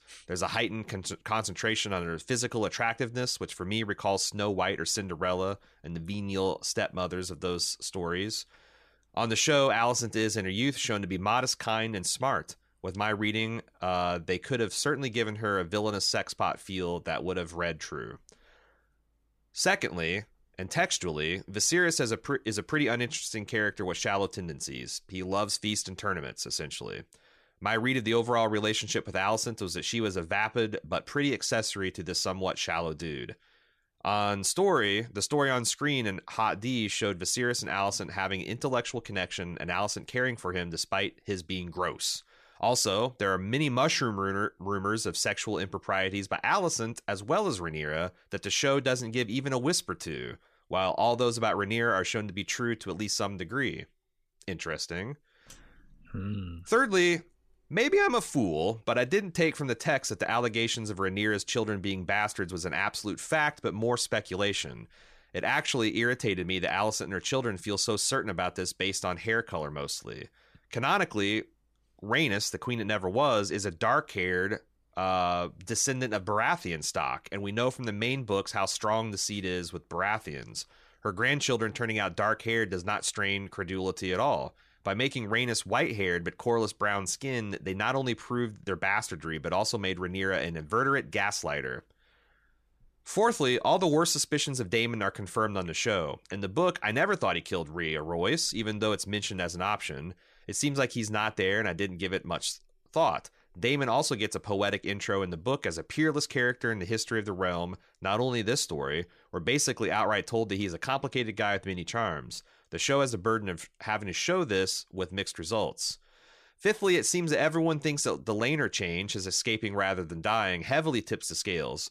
There's a heightened con- concentration on her physical attractiveness, which for me recalls Snow White or Cinderella and the venial stepmothers of those stories." On the show, Alicent is in her youth shown to be modest, kind, and smart. With my reading, uh, they could have certainly given her a villainous sexpot feel that would have read true. Secondly, and textually, Viserys is a, pr- is a pretty uninteresting character with shallow tendencies. He loves feasts and tournaments, essentially. My read of the overall relationship with Alicent was that she was a vapid but pretty accessory to this somewhat shallow dude. On story, the story on screen in Hot D showed Viserys and Alicent having intellectual connection and Alicent caring for him despite his being gross. Also, there are many mushroom r- rumors of sexual improprieties by Alicent, as well as Rhaenyra, that the show doesn't give even a whisper to, while all those about Rhaenyra are shown to be true to at least some degree. Interesting. Hmm. Thirdly... Maybe I'm a fool, but I didn't take from the text that the allegations of Rhaenyra's children being bastards was an absolute fact, but more speculation. It actually irritated me that Alicent and her children feel so certain about this, based on hair color mostly. Canonically, Rhaenys, the queen it never was, is a dark-haired uh, descendant of Baratheon stock, and we know from the main books how strong the seed is with Baratheons. Her grandchildren turning out dark-haired does not strain credulity at all by making rainus white-haired but coreless brown-skinned they not only proved their bastardry but also made Rhaenyra an invertebrate gaslighter fourthly all the worst suspicions of damon are confirmed on the show in the book i never thought he killed rhea royce even though it's mentioned as an option it seems like he's not there and i didn't give it much thought Damon also gets a poetic intro in the book as a peerless character in the history of the realm. Not only this story, we're basically outright told that he's a complicated guy with many charms. The show has the burden of having to show this with mixed results. Fifthly, it seems that everyone thinks that the Laner change his escaping rather than dying heavily tips the scales,